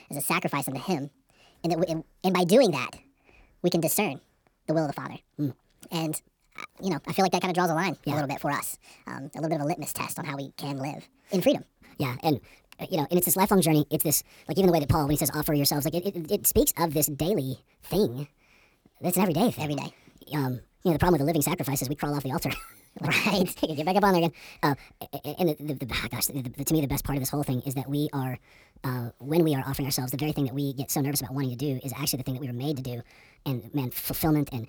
as a sacrifice unto him and that we, and by doing that we can discern the will of the Father. Mm. And you know, I feel like that kind of draws a line yeah. a little bit for us. Um, a little bit of a litmus test on how we can live in freedom yeah and you know and it's this lifelong journey it's this like even the way that paul when he says offer yourselves like it it it speaks of this daily thing that's an everyday thing every day um, you know the problem with the living sacrifice is we crawl off the altar right you can get back up on there again uh, and the the, the oh gosh, the, the, the, to me, the best part of this whole thing is that we are uh, when we are offering ourselves, the very thing that we get so nervous about wanting to do is actually the thing that we were made to do. And man, fulfillment and